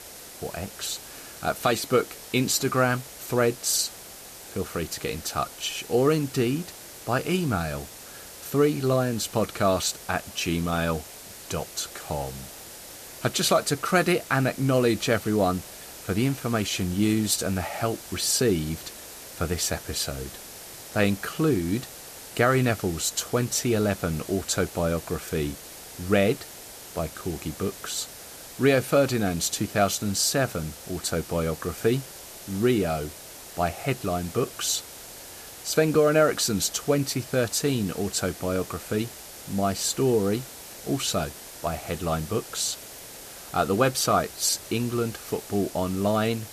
or X at Facebook, Instagram, threads. Feel free to get in touch or indeed by email three lions podcast at gmail.com. I'd just like to credit and acknowledge everyone for the information used and the help received for this episode. They include Gary Neville's 2011 autobiography read by Corgi books. Rio Ferdinand's 2007 autobiography, Rio, by Headline Books; Sven-Goran Eriksson's 2013 autobiography, My Story, also by Headline Books. At uh, the websites England Football Online,